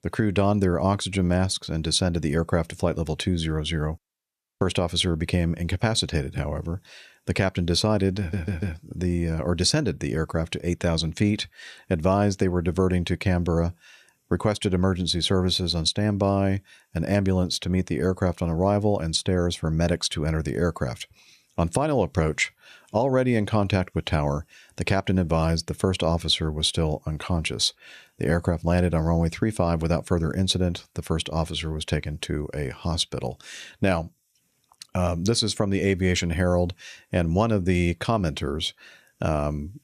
The crew donned their oxygen masks and descended the aircraft to flight level 200. First officer became incapacitated however. The captain decided the or descended the aircraft to 8000 feet advised they were diverting to Canberra. Requested emergency services on standby, an ambulance to meet the aircraft on arrival, and stairs for medics to enter the aircraft. On final approach, already in contact with tower, the captain advised the first officer was still unconscious. The aircraft landed on runway 35 without further incident. The first officer was taken to a hospital. Now, um, this is from the Aviation Herald, and one of the commenters. Um,